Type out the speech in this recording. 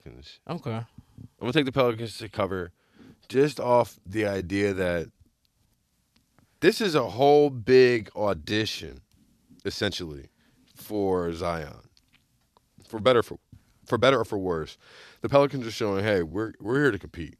Okay. I'm gonna take the Pelicans to cover, just off the idea that. This is a whole big audition, essentially, for Zion, for better for, for, better or for worse, the Pelicans are showing. Hey, we're we're here to compete.